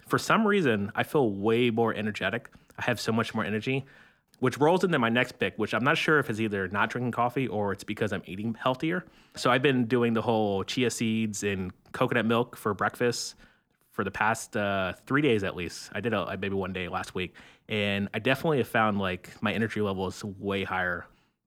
for some reason I feel way more energetic. I have so much more energy. Which rolls into my next pick, which I'm not sure if it's either not drinking coffee or it's because I'm eating healthier. So I've been doing the whole chia seeds and coconut milk for breakfast for the past uh, three days at least. I did a, maybe one day last week, and I definitely have found like my energy level is way higher